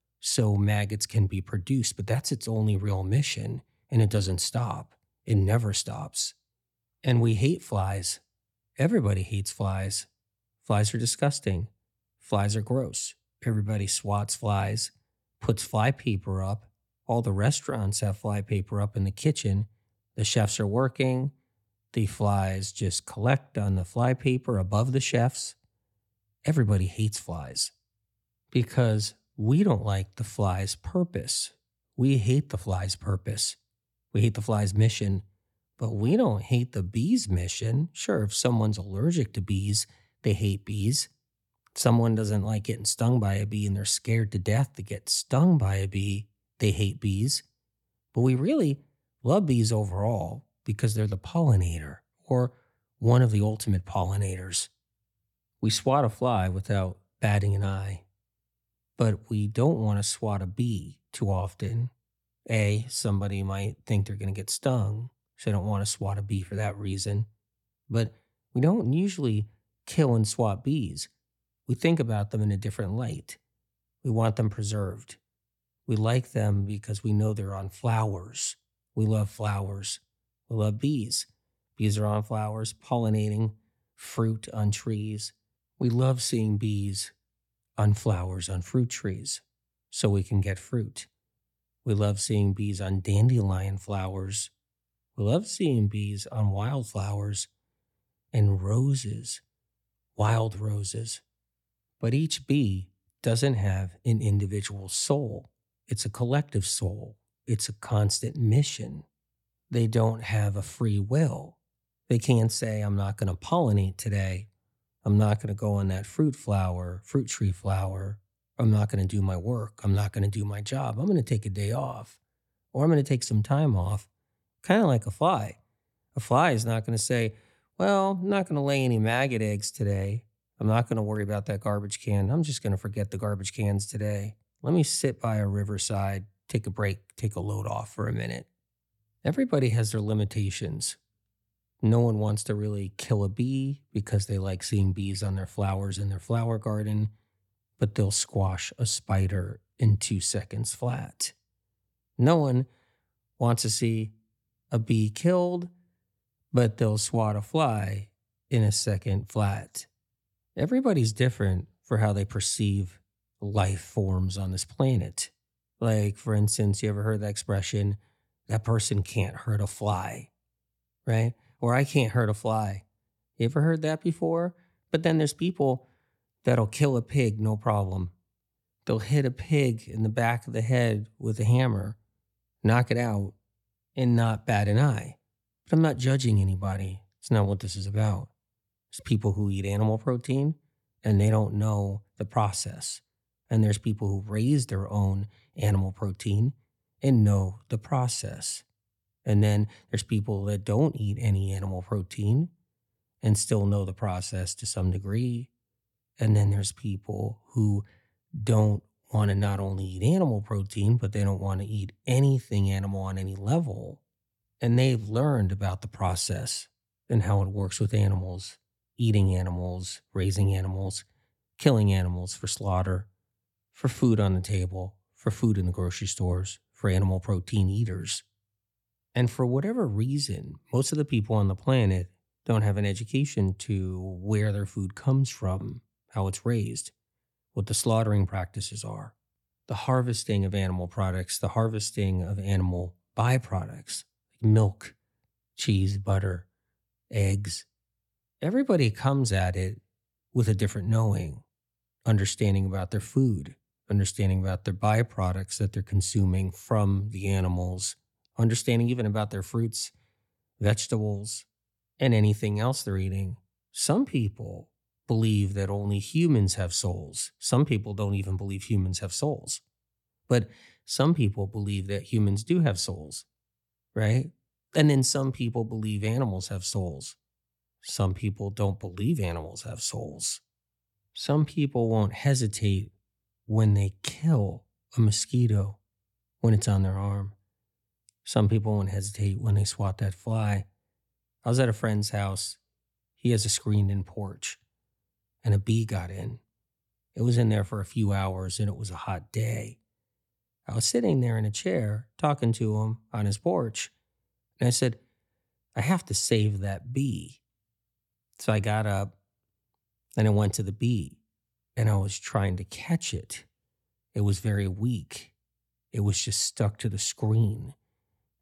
so maggots can be produced but that's its only real mission and it doesn't stop it never stops and we hate flies everybody hates flies flies are disgusting flies are gross everybody swats flies puts fly paper up all the restaurants have fly paper up in the kitchen the chefs are working the flies just collect on the fly paper above the chefs Everybody hates flies because we don't like the fly's purpose. We hate the fly's purpose. We hate the fly's mission, but we don't hate the bee's mission. Sure, if someone's allergic to bees, they hate bees. If someone doesn't like getting stung by a bee and they're scared to death to get stung by a bee, they hate bees. But we really love bees overall because they're the pollinator or one of the ultimate pollinators. We swat a fly without batting an eye, but we don't want to swat a bee too often. A, somebody might think they're going to get stung, so they don't want to swat a bee for that reason. But we don't usually kill and swat bees. We think about them in a different light. We want them preserved. We like them because we know they're on flowers. We love flowers. We love bees. Bees are on flowers, pollinating fruit on trees. We love seeing bees on flowers on fruit trees so we can get fruit. We love seeing bees on dandelion flowers. We love seeing bees on wildflowers and roses, wild roses. But each bee doesn't have an individual soul, it's a collective soul, it's a constant mission. They don't have a free will. They can't say, I'm not going to pollinate today. I'm not gonna go on that fruit flower, fruit tree flower. I'm not gonna do my work. I'm not gonna do my job. I'm gonna take a day off or I'm gonna take some time off. Kind of like a fly. A fly is not gonna say, well, I'm not gonna lay any maggot eggs today. I'm not gonna worry about that garbage can. I'm just gonna forget the garbage cans today. Let me sit by a riverside, take a break, take a load off for a minute. Everybody has their limitations. No one wants to really kill a bee because they like seeing bees on their flowers in their flower garden, but they'll squash a spider in two seconds flat. No one wants to see a bee killed, but they'll swat a fly in a second flat. Everybody's different for how they perceive life forms on this planet. Like, for instance, you ever heard the expression that person can't hurt a fly, right? Or I can't hurt a fly. You ever heard that before? But then there's people that'll kill a pig, no problem. They'll hit a pig in the back of the head with a hammer, knock it out, and not bat an eye. But I'm not judging anybody. It's not what this is about. It's people who eat animal protein and they don't know the process. And there's people who raise their own animal protein and know the process. And then there's people that don't eat any animal protein and still know the process to some degree. And then there's people who don't want to not only eat animal protein, but they don't want to eat anything animal on any level. And they've learned about the process and how it works with animals, eating animals, raising animals, killing animals for slaughter, for food on the table, for food in the grocery stores, for animal protein eaters and for whatever reason most of the people on the planet don't have an education to where their food comes from how it's raised what the slaughtering practices are the harvesting of animal products the harvesting of animal byproducts like milk cheese butter eggs everybody comes at it with a different knowing understanding about their food understanding about their byproducts that they're consuming from the animals Understanding even about their fruits, vegetables, and anything else they're eating. Some people believe that only humans have souls. Some people don't even believe humans have souls. But some people believe that humans do have souls, right? And then some people believe animals have souls. Some people don't believe animals have souls. Some people won't hesitate when they kill a mosquito when it's on their arm. Some people won't hesitate when they swat that fly. I was at a friend's house. He has a screened in porch and a bee got in. It was in there for a few hours and it was a hot day. I was sitting there in a chair talking to him on his porch. And I said, I have to save that bee. So I got up and I went to the bee and I was trying to catch it. It was very weak, it was just stuck to the screen.